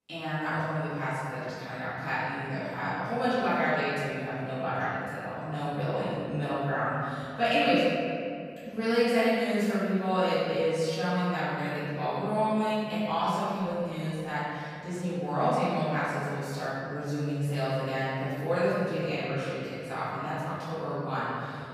and that was one of the passes that just kind of got cut. You either have a whole bunch of blackout dates or you have no blackout dates at all. No really middle ground. But anyways. Really exciting news for people. It is showing that we're going to get the ball rolling. It also came with news that Disney World annual passes will start resuming sales again before the 50th anniversary kicks off and that's October 1.